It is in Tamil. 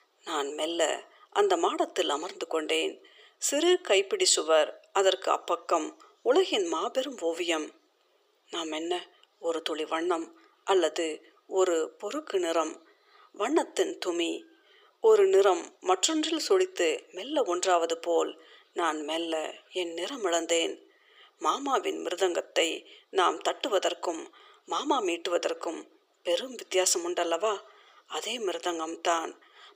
நான் மெல்ல அந்த மாடத்தில் அமர்ந்து கொண்டேன் சிறு சுவர் அதற்கு அப்பக்கம் உலகின் மாபெரும் ஓவியம் நாம் என்ன ஒரு துளி வண்ணம் அல்லது ஒரு பொருக்கு நிறம் வண்ணத்தின் துமி ஒரு நிறம் மற்றொன்றில் சுழித்து மெல்ல ஒன்றாவது போல் நான் மெல்ல என் நிறம் நிறமிழந்தேன் மாமாவின் மிருதங்கத்தை நாம் தட்டுவதற்கும் மாமா மீட்டுவதற்கும் பெரும் வித்தியாசம் உண்டல்லவா அதே மிருதங்கம்தான்